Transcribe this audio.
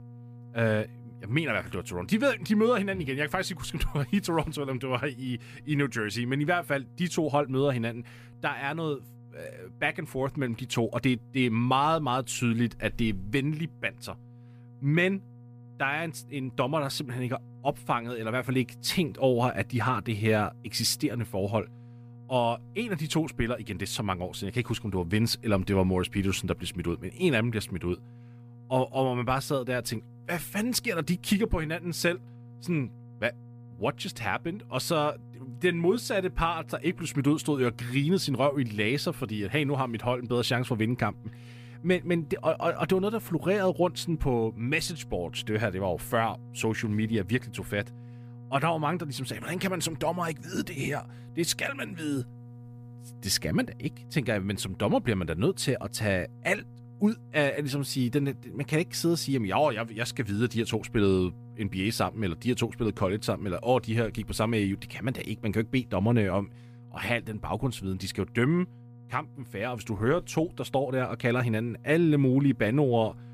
jeg mener i hvert fald, at det var Toronto. De, ved, de møder hinanden igen. Jeg kan faktisk ikke huske, om var i Toronto, eller om du var i, i New Jersey, men i hvert fald de to hold møder hinanden. Der er noget back and forth mellem de to, og det, det, er meget, meget tydeligt, at det er venlig banter. Men der er en, en, dommer, der simpelthen ikke har opfanget, eller i hvert fald ikke tænkt over, at de har det her eksisterende forhold. Og en af de to spillere, igen, det er så mange år siden, jeg kan ikke huske, om det var Vince, eller om det var Morris Petersen der blev smidt ud, men en af dem bliver smidt ud. Og, og man bare sad der og tænkte, hvad fanden sker der? De kigger på hinanden selv. Sådan, what just happened? Og så den modsatte part, der ikke pludselig ud, stod og grinede sin røv i laser, fordi hey, nu har mit hold en bedre chance for at vinde kampen. Men, men det, og, og, og, det var noget, der florerede rundt sådan på message boards. Det her, det var jo før social media virkelig tog fat. Og der var mange, der ligesom sagde, hvordan kan man som dommer ikke vide det her? Det skal man vide. Det skal man da ikke, tænker jeg. Men som dommer bliver man da nødt til at tage alt ud af at ligesom sige, den, man kan ikke sidde og sige, at jeg, jeg skal vide, at de her to spillede NBA sammen, eller de her to spillede college sammen, eller oh, de her gik på samme EU. Det kan man da ikke. Man kan jo ikke bede dommerne om at have al den baggrundsviden. De skal jo dømme kampen færre, og hvis du hører to, der står der og kalder hinanden alle mulige bandord